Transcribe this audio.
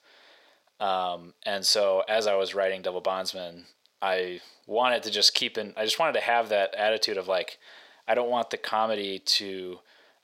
um and so as I was writing Double Bondsman I wanted to just keep in I just wanted to have that attitude of like I don't want the comedy to